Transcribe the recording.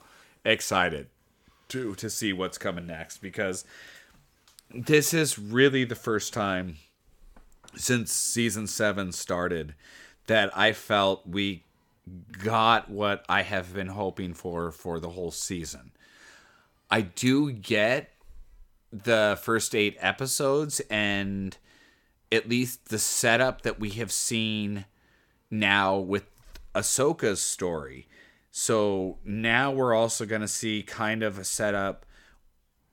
excited to to see what's coming next because this is really the first time since season 7 started that I felt we got what I have been hoping for for the whole season. I do get the first 8 episodes and at least the setup that we have seen now with Ahsoka's story. So now we're also gonna see kind of a setup,